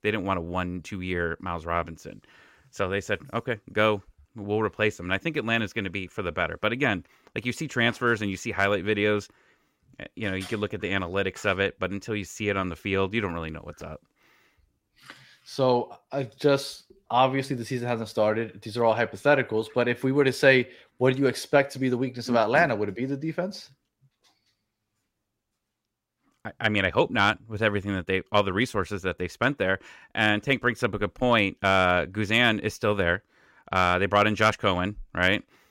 They didn't want a one, two year Miles Robinson. So they said, okay, go. We'll replace him. And I think Atlanta's going to be for the better. But again, like you see transfers and you see highlight videos. You know, you could look at the analytics of it, but until you see it on the field, you don't really know what's up. So, I just obviously the season hasn't started. These are all hypotheticals, but if we were to say, what do you expect to be the weakness of Atlanta? Would it be the defense? I, I mean, I hope not. With everything that they, all the resources that they spent there, and Tank brings up a good point. Uh, Guzan is still there. Uh, they brought in Josh Cohen, right?